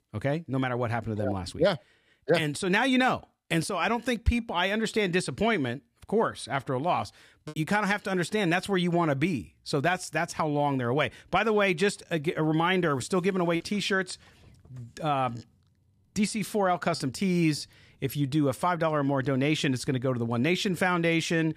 okay. No matter what happened to them yeah. last week, yeah. yeah. And so now you know. And so I don't think people. I understand disappointment, of course, after a loss. But you kind of have to understand that's where you want to be. So that's that's how long they're away. By the way, just a, a reminder: we're still giving away T-shirts, um, DC Four L custom tees. If you do a five dollar or more donation, it's going to go to the One Nation Foundation,